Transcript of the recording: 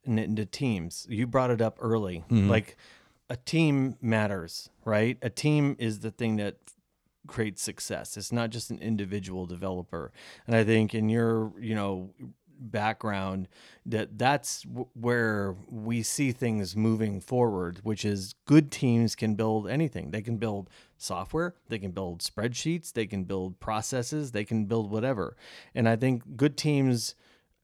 into in teams you brought it up early mm-hmm. like a team matters right a team is the thing that creates success it's not just an individual developer and i think in your you know Background that that's w- where we see things moving forward, which is good teams can build anything. They can build software, they can build spreadsheets, they can build processes, they can build whatever. And I think good teams